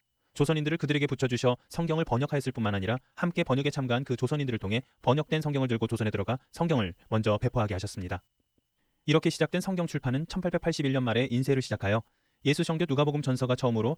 조선인들을 그들에게 붙여주셔 성경을 번역하였을 뿐만 아니라 함께 번역에 참가한 그 조선인들을 통해 번역된 성경을 들고 조선에 들어가 성경을 먼저 배포하게 하셨습니다. 이렇게 시작된 성경 출판은 1881년 말에 인쇄를 시작하여 예수성교 누가복음 전서가 처음으로